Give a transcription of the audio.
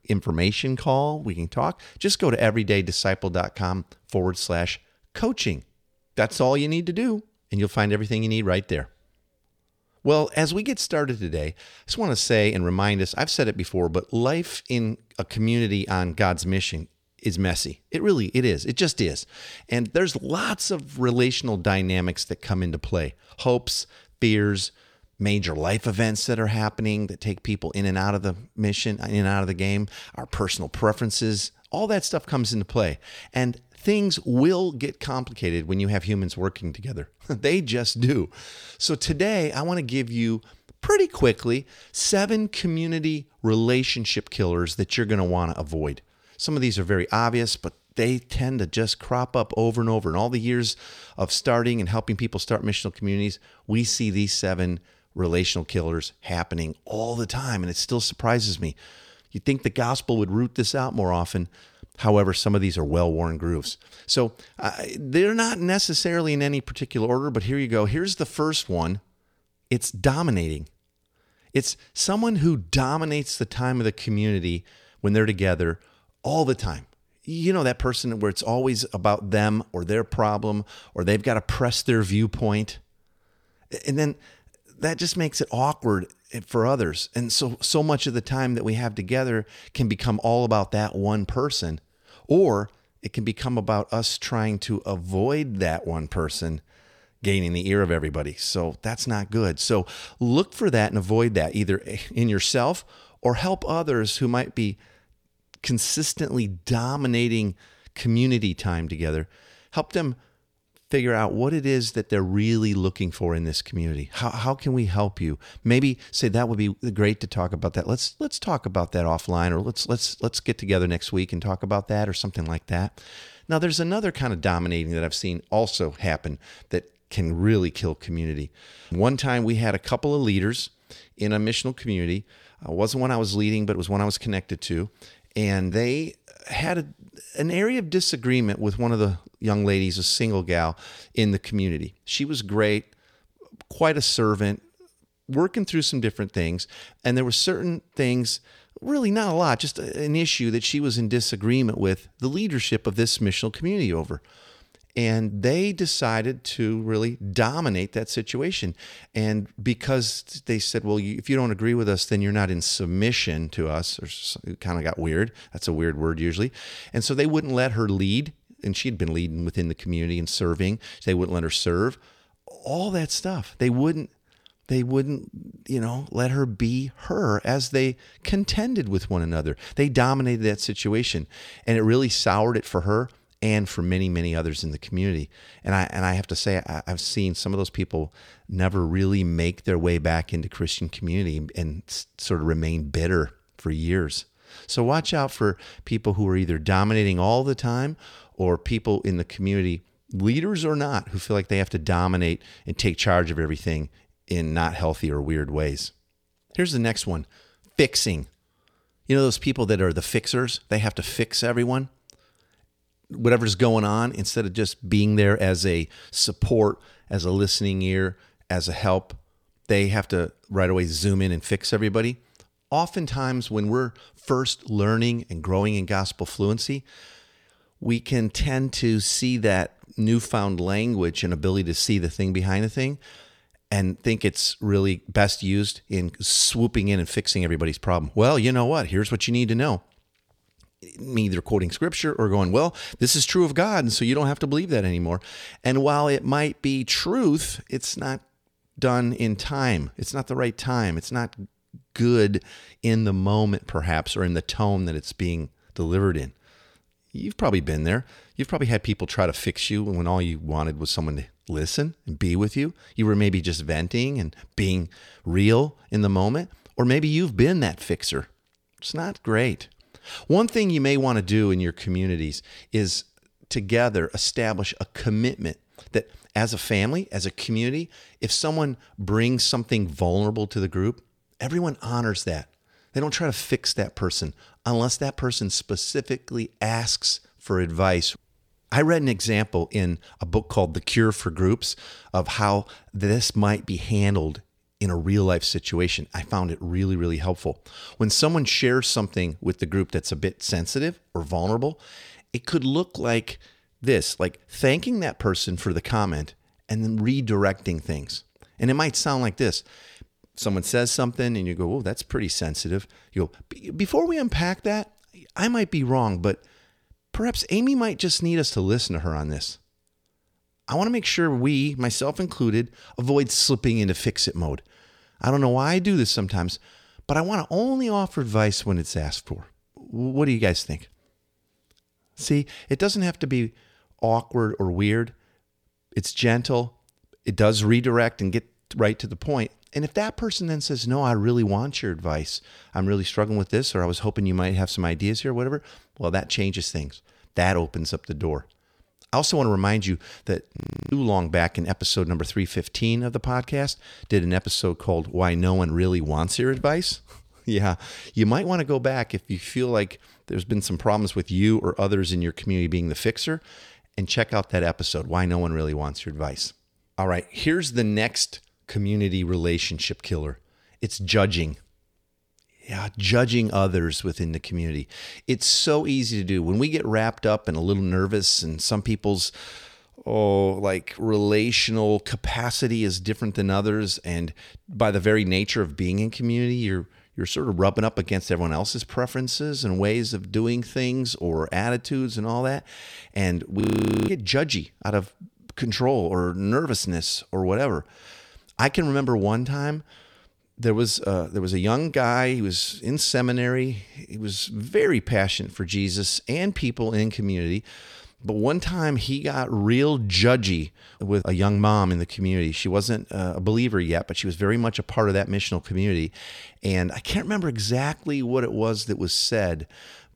information call, we can talk. Just go to everydaydisciple.com forward slash coaching. That's all you need to do, and you'll find everything you need right there. Well, as we get started today, I just want to say and remind us I've said it before, but life in a community on God's mission is messy. It really it is, It just is. And there's lots of relational dynamics that come into play, hopes, fears. Major life events that are happening that take people in and out of the mission, in and out of the game, our personal preferences, all that stuff comes into play. And things will get complicated when you have humans working together. they just do. So, today, I want to give you pretty quickly seven community relationship killers that you're going to want to avoid. Some of these are very obvious, but they tend to just crop up over and over. In all the years of starting and helping people start missional communities, we see these seven. Relational killers happening all the time, and it still surprises me. You'd think the gospel would root this out more often. However, some of these are well worn grooves. So uh, they're not necessarily in any particular order, but here you go. Here's the first one it's dominating. It's someone who dominates the time of the community when they're together all the time. You know, that person where it's always about them or their problem, or they've got to press their viewpoint. And then that just makes it awkward for others. And so, so much of the time that we have together can become all about that one person, or it can become about us trying to avoid that one person gaining the ear of everybody. So, that's not good. So, look for that and avoid that either in yourself or help others who might be consistently dominating community time together. Help them figure out what it is that they're really looking for in this community. How, how can we help you? Maybe say that would be great to talk about that. Let's let's talk about that offline or let's let's let's get together next week and talk about that or something like that. Now, there's another kind of dominating that I've seen also happen that can really kill community. One time we had a couple of leaders in a missional community. It wasn't one I was leading, but it was one I was connected to, and they had a an area of disagreement with one of the young ladies, a single gal in the community. She was great, quite a servant, working through some different things. And there were certain things, really not a lot, just an issue that she was in disagreement with the leadership of this missional community over. And they decided to really dominate that situation, and because they said, "Well, you, if you don't agree with us, then you're not in submission to us," or it kind of got weird. That's a weird word usually. And so they wouldn't let her lead, and she had been leading within the community and serving. So they wouldn't let her serve, all that stuff. They wouldn't, they wouldn't, you know, let her be her as they contended with one another. They dominated that situation, and it really soured it for her and for many many others in the community and i and i have to say I, i've seen some of those people never really make their way back into christian community and sort of remain bitter for years so watch out for people who are either dominating all the time or people in the community leaders or not who feel like they have to dominate and take charge of everything in not healthy or weird ways here's the next one fixing you know those people that are the fixers they have to fix everyone Whatever's going on, instead of just being there as a support, as a listening ear, as a help, they have to right away zoom in and fix everybody. Oftentimes, when we're first learning and growing in gospel fluency, we can tend to see that newfound language and ability to see the thing behind the thing and think it's really best used in swooping in and fixing everybody's problem. Well, you know what? Here's what you need to know. Me either quoting scripture or going, Well, this is true of God, and so you don't have to believe that anymore. And while it might be truth, it's not done in time. It's not the right time. It's not good in the moment, perhaps, or in the tone that it's being delivered in. You've probably been there. You've probably had people try to fix you when all you wanted was someone to listen and be with you. You were maybe just venting and being real in the moment, or maybe you've been that fixer. It's not great. One thing you may want to do in your communities is together establish a commitment that, as a family, as a community, if someone brings something vulnerable to the group, everyone honors that. They don't try to fix that person unless that person specifically asks for advice. I read an example in a book called The Cure for Groups of how this might be handled. In a real life situation, I found it really, really helpful. When someone shares something with the group that's a bit sensitive or vulnerable, it could look like this like thanking that person for the comment and then redirecting things. And it might sound like this someone says something and you go, oh, that's pretty sensitive. You go, before we unpack that, I might be wrong, but perhaps Amy might just need us to listen to her on this. I wanna make sure we, myself included, avoid slipping into fix it mode. I don't know why I do this sometimes, but I wanna only offer advice when it's asked for. What do you guys think? See, it doesn't have to be awkward or weird. It's gentle, it does redirect and get right to the point. And if that person then says, No, I really want your advice, I'm really struggling with this, or I was hoping you might have some ideas here, whatever, well, that changes things, that opens up the door i also want to remind you that too long back in episode number 315 of the podcast did an episode called why no one really wants your advice yeah you might want to go back if you feel like there's been some problems with you or others in your community being the fixer and check out that episode why no one really wants your advice all right here's the next community relationship killer it's judging yeah, judging others within the community. It's so easy to do. When we get wrapped up and a little nervous, and some people's, oh, like relational capacity is different than others. And by the very nature of being in community, you're you're sort of rubbing up against everyone else's preferences and ways of doing things or attitudes and all that. And we get judgy out of control or nervousness or whatever. I can remember one time. There was, a, there was a young guy, he was in seminary, he was very passionate for Jesus and people in community, but one time he got real judgy with a young mom in the community. She wasn't a believer yet, but she was very much a part of that missional community. And I can't remember exactly what it was that was said,